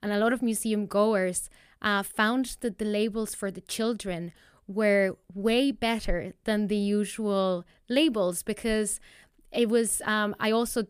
And a lot of museum goers uh, found that the labels for the children were way better than the usual labels because it was, um, I also